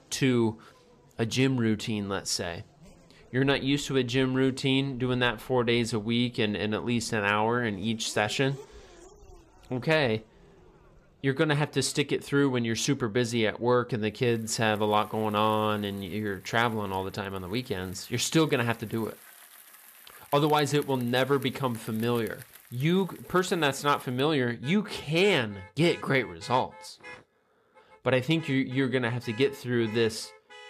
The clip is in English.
to a gym routine let's say you're not used to a gym routine doing that four days a week and, and at least an hour in each session okay you're going to have to stick it through when you're super busy at work and the kids have a lot going on and you're traveling all the time on the weekends. You're still going to have to do it. Otherwise, it will never become familiar. You, person that's not familiar, you can get great results. But I think you're going to have to get through this